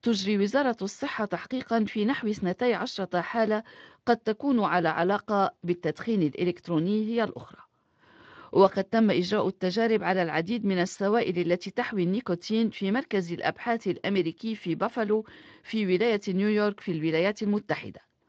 تجري وزاره الصحه تحقيقا في نحو اثنتي عشره حاله قد تكون على علاقه بالتدخين الالكتروني هي الاخرى وقد تم إجراء التجارب على العديد من السوائل التي تحوي النيكوتين في مركز الأبحاث الأمريكي في بافالو في ولاية نيويورك في الولايات المتحدة،